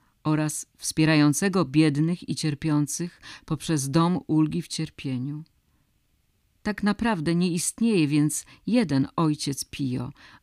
oraz wspierającego biednych i cierpiących poprzez dom ulgi w cierpieniu. Tak naprawdę nie istnieje więc jeden ojciec Pio,